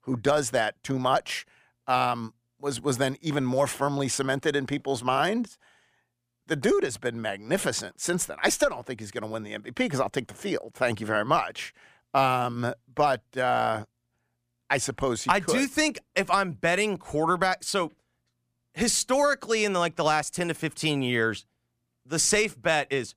who does that too much um, was was then even more firmly cemented in people's minds the dude has been magnificent since then. I still don't think he's going to win the MVP because I'll take the field. Thank you very much. Um, but uh, I suppose he I could. do think if I'm betting quarterback, so historically in the, like the last 10 to 15 years, the safe bet is